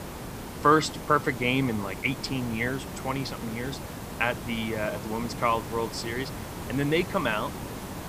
first perfect game in like 18 years or 20 something years at the uh, at the women's college world series and then they come out